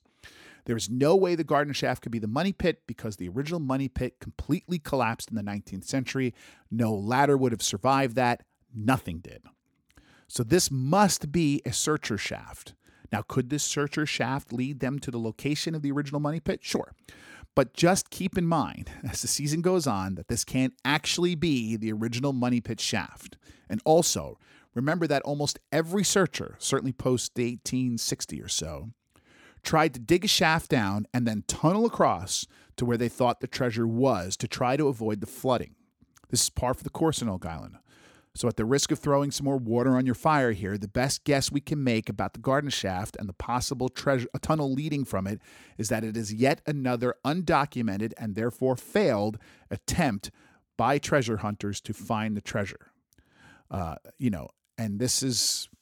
There is no way the garden shaft could be the money pit because the original money pit completely collapsed in the 19th century. No ladder would have survived that, nothing did. So, this must be a searcher shaft. Now, could this searcher shaft lead them to the location of the original money pit? Sure. But just keep in mind, as the season goes on, that this can't actually be the original money pit shaft. And also, remember that almost every searcher, certainly post 1860 or so, tried to dig a shaft down and then tunnel across to where they thought the treasure was to try to avoid the flooding. This is par for the course in Oak Island. So at the risk of throwing some more water on your fire here, the best guess we can make about the garden shaft and the possible treasure a tunnel leading from it is that it is yet another undocumented and therefore failed attempt by treasure hunters to find the treasure. Uh, you know, and this is,